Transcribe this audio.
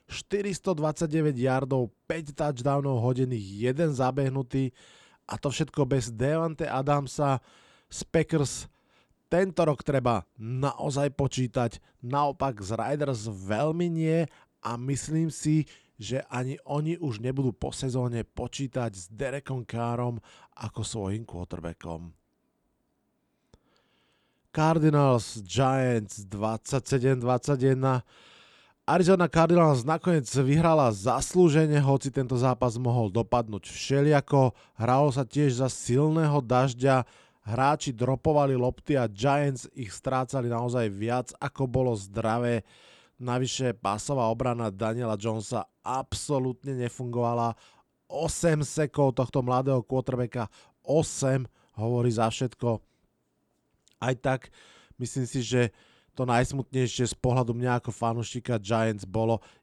429 jardov, 5 touchdownov hodených, 1 zabehnutý a to všetko bez Devante Adamsa z Packers. Tento rok treba naozaj počítať, naopak z Riders veľmi nie a myslím si, že ani oni už nebudú po sezóne počítať s Derekom Károm ako svojím quarterbackom. Cardinals Giants 27-21. Arizona Cardinals nakoniec vyhrala zaslúženie, hoci tento zápas mohol dopadnúť všeliako. Hralo sa tiež za silného dažďa, hráči dropovali lopty a Giants ich strácali naozaj viac ako bolo zdravé. Navyše pásová obrana Daniela Jonesa absolútne nefungovala. 8 sekov tohto mladého quarterbacka, 8 hovorí za všetko, aj tak myslím si, že to najsmutnejšie z pohľadu mňa ako fanuštika Giants bolo